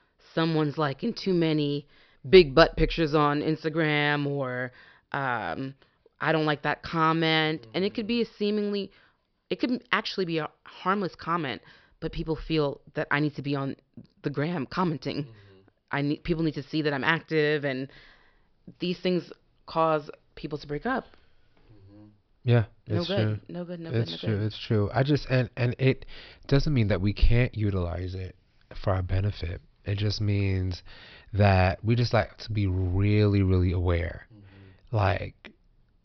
someone's liking too many big butt pictures on instagram or um, i don't like that comment mm-hmm. and it could be a seemingly it could actually be a harmless comment but people feel that i need to be on the gram commenting mm-hmm. i need people need to see that i'm active and these things cause people to break up yeah it's no good. true no good, no good it's no good. true it's true I just and and it doesn't mean that we can't utilize it for our benefit it just means that we just like to be really really aware mm-hmm. like